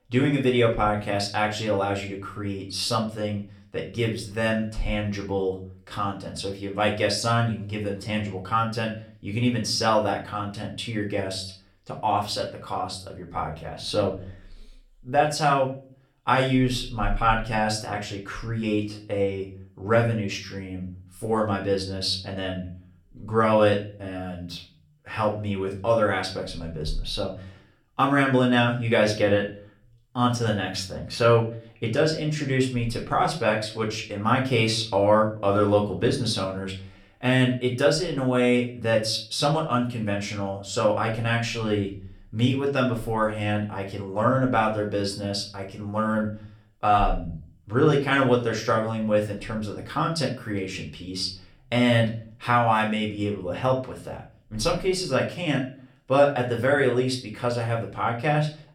doing a video podcast actually allows you to create something that gives them tangible content. So, if you invite guests on, you can give them tangible content. You can even sell that content to your guests to offset the cost of your podcast. So that's how I use my podcast to actually create a revenue stream for my business and then grow it and help me with other aspects of my business. So I'm rambling now, you guys get it. On to the next thing. So it does introduce me to prospects which in my case are other local business owners and it does it in a way that's somewhat unconventional. So I can actually meet with them beforehand. I can learn about their business. I can learn um, really kind of what they're struggling with in terms of the content creation piece and how I may be able to help with that. In some cases, I can't, but at the very least, because I have the podcast,